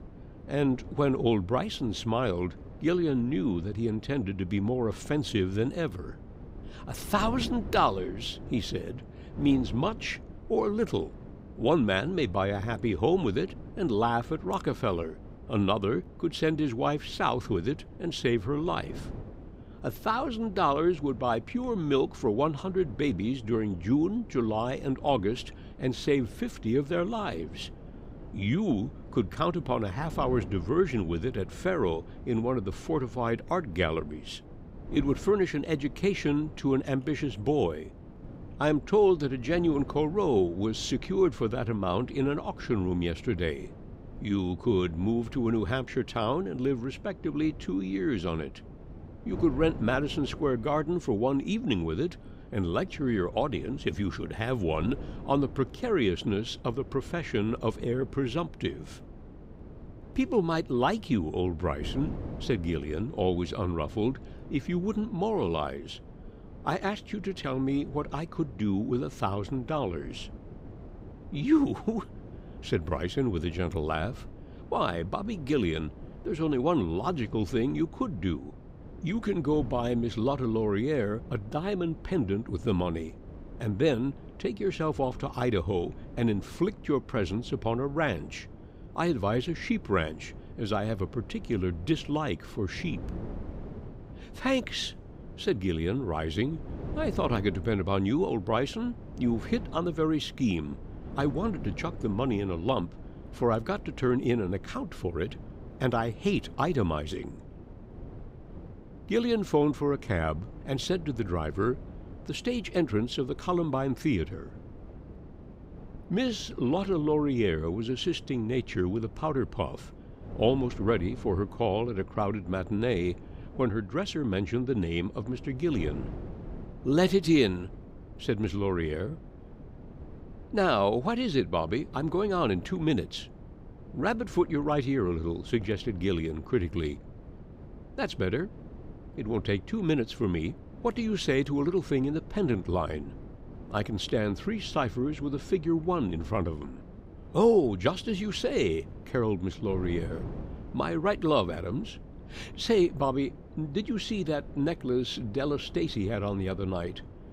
and when old Bryson smiled, Gillian knew that he intended to be more offensive than ever. A thousand dollars, he said, means much or little one man may buy a happy home with it and laugh at rockefeller another could send his wife south with it and save her life a thousand dollars would buy pure milk for one hundred babies during june july and august and save fifty of their lives you could count upon a half hour's diversion with it at faro in one of the fortified art galleries it would furnish an education to an ambitious boy. I am told that a genuine Corot was secured for that amount in an auction room yesterday. You could move to a New Hampshire town and live respectably two years on it. You could rent Madison Square Garden for one evening with it, and lecture your audience, if you should have one, on the precariousness of the profession of heir presumptive. People might like you, old Bryson, said Gillian, always unruffled, if you wouldn't moralise. I asked you to tell me what I could do with a thousand dollars. "You," said Bryson with a gentle laugh, "why, Bobby Gillian, there's only one logical thing you could do. You can go buy Miss Lottelaurière a diamond pendant with the money and then take yourself off to Idaho and inflict your presence upon a ranch. I advise a sheep ranch, as I have a particular dislike for sheep." Thanks. Said Gillian, rising. I thought I could depend upon you, old Bryson. You've hit on the very scheme. I wanted to chuck the money in a lump, for I've got to turn in an account for it, and I hate itemizing. Gillian phoned for a cab and said to the driver, The stage entrance of the Columbine Theatre. Miss Lotta Laurier was assisting Nature with a powder puff, almost ready for her call at a crowded matinee. When her dresser mentioned the name of Mr. Gillian. Let it in, said Miss Laurier. Now, what is it, Bobby? I'm going on in two minutes. Rabbit foot your right ear a little, suggested Gillian critically. That's better. It won't take two minutes for me. What do you say to a little thing in the pendant line? I can stand three ciphers with a figure one in front of them. Oh, just as you say, caroled Miss Laurier. My right glove, Adams. Say, Bobby did you see that necklace della stacy had on the other night